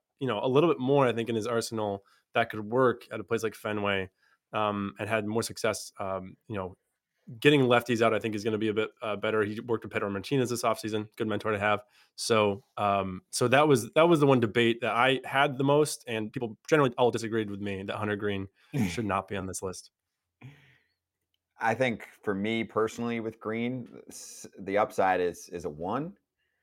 you know a little bit more, I think, in his arsenal that could work at a place like Fenway, um, and had more success. Um, you know, getting lefties out, I think, is going to be a bit uh, better. He worked with Pedro Martinez this offseason. good mentor to have. So, um, so that was that was the one debate that I had the most, and people generally all disagreed with me that Hunter Green should not be on this list. I think for me personally, with Green, the upside is is a one,